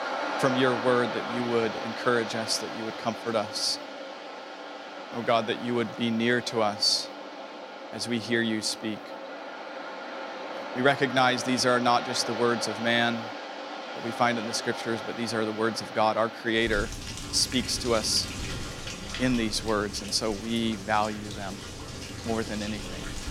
from your word that you would encourage us, that you would comfort us. Oh God, that you would be near to us as we hear you speak. We recognize these are not just the words of man. What we find in the scriptures, but these are the words of God. Our Creator speaks to us in these words, and so we value them more than anything